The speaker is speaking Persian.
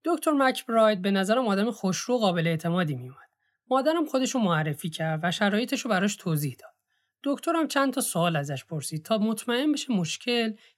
دکتر مک براید به نظر آدم خوش رو قابل اعتمادی می من. مادرم خودش خودشو معرفی کرد و شرایطش رو براش توضیح داد. دکترم چند تا سوال ازش پرسید تا مطمئن بشه مشکل